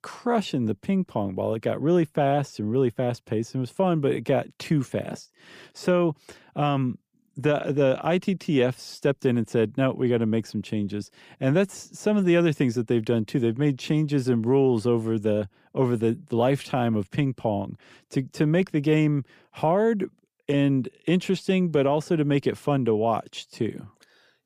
crushing the ping pong ball. It got really fast and really fast paced, and was fun, but it got too fast. So. um, the, the ITTF stepped in and said, No, we got to make some changes. And that's some of the other things that they've done too. They've made changes in rules over the, over the lifetime of ping pong to, to make the game hard and interesting, but also to make it fun to watch too.